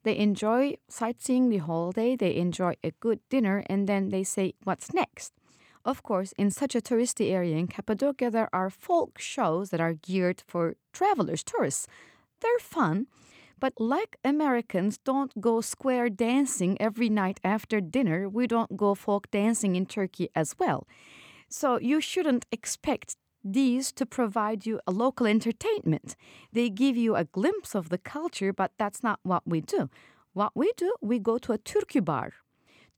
They enjoy sightseeing the whole day, they enjoy a good dinner, and then they say, What's next? Of course, in such a touristy area in Cappadocia, there are folk shows that are geared for travelers, tourists. They're fun, but like Americans don't go square dancing every night after dinner, we don't go folk dancing in Turkey as well. So you shouldn't expect these to provide you a local entertainment. They give you a glimpse of the culture, but that's not what we do. What we do, we go to a Turku bar.